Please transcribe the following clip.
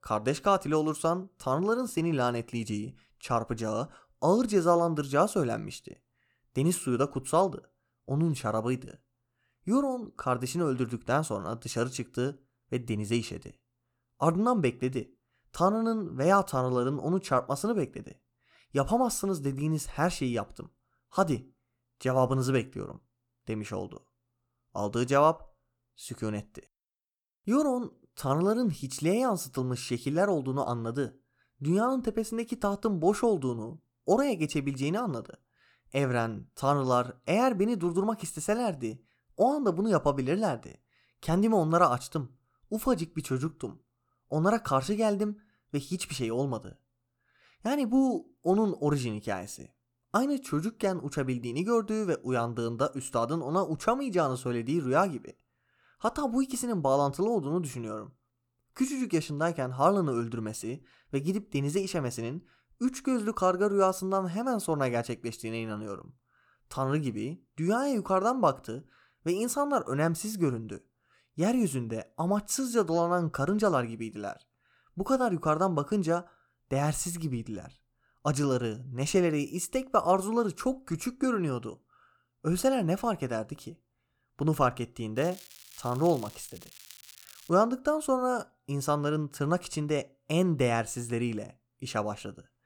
kardeş katili olursan tanrıların seni lanetleyeceği, çarpacağı, ağır cezalandıracağı söylenmişti. Deniz suyu da kutsaldı, onun şarabıydı. Yoron kardeşini öldürdükten sonra dışarı çıktı ve denize işedi. Ardından bekledi. Tanrının veya tanrıların onu çarpmasını bekledi. "Yapamazsınız dediğiniz her şeyi yaptım. Hadi, cevabınızı bekliyorum." demiş oldu. Aldığı cevap sükunetti. Yoron Tanrıların hiçliğe yansıtılmış şekiller olduğunu anladı. Dünyanın tepesindeki tahtın boş olduğunu, oraya geçebileceğini anladı. Evren, tanrılar eğer beni durdurmak isteselerdi o anda bunu yapabilirlerdi. Kendimi onlara açtım. Ufacık bir çocuktum. Onlara karşı geldim ve hiçbir şey olmadı. Yani bu onun orijin hikayesi. Aynı çocukken uçabildiğini gördüğü ve uyandığında üstadın ona uçamayacağını söylediği rüya gibi. Hatta bu ikisinin bağlantılı olduğunu düşünüyorum. Küçücük yaşındayken Harlan'ı öldürmesi ve gidip denize işemesinin üç gözlü karga rüyasından hemen sonra gerçekleştiğine inanıyorum. Tanrı gibi dünyaya yukarıdan baktı ve insanlar önemsiz göründü. Yeryüzünde amaçsızca dolanan karıncalar gibiydiler. Bu kadar yukarıdan bakınca değersiz gibiydiler. Acıları, neşeleri, istek ve arzuları çok küçük görünüyordu. Ölseler ne fark ederdi ki? Bunu fark ettiğinde tanrı olmak istedi. Uyandıktan sonra insanların tırnak içinde en değersizleriyle işe başladı.